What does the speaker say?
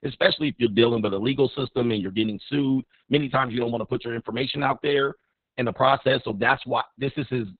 especially if you're dealing with a legal system and you're getting sued many times you don't want to put your information out there in the process so that's why this is his